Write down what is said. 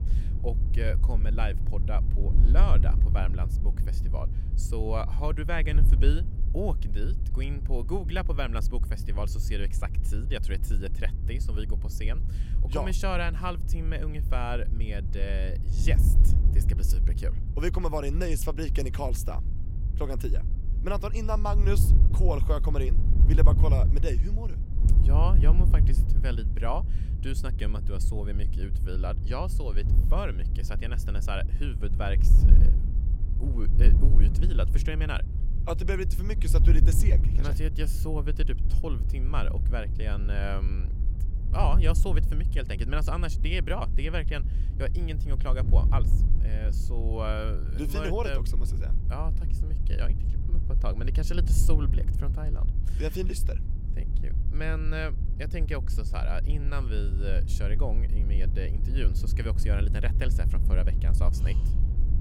och eh, kommer livepodda på lördag på Värmlands bokfestival. Så har du vägen förbi, åk dit, gå in på googla på Värmlands bokfestival så ser du exakt tid, jag tror det är 10.30 som vi går på scen. Och ja. kommer köra en halvtimme ungefär med eh, gäst. Det ska bli superkul! Och vi kommer vara i Naysfabriken i Karlstad klockan tio. Men Anton, innan Magnus Kålsjö kommer in, vill jag bara kolla med dig, hur mår du? Ja, jag mår faktiskt väldigt bra. Du snackar om att du har sovit mycket utvilad. Jag har sovit för mycket så att jag nästan är så här huvudverks eh, o, eh, outvilad, förstår du vad jag menar? Att det behöver lite för mycket så att du är lite seg? Kan att alltså, jag har sovit i typ 12 timmar och verkligen... Eh, Ja, jag har sovit för mycket helt enkelt, men alltså annars, det är bra. Det är verkligen, jag har ingenting att klaga på alls. Eh, så... Du är fin i håret också måste jag säga. Ja, tack så mycket. Jag har inte klippt mig på ett tag, men det är kanske är lite solblekt från Thailand. Vi har fin lyster. Thank you. Men eh, jag tänker också så här innan vi kör igång med intervjun så ska vi också göra en liten rättelse från förra veckans avsnitt.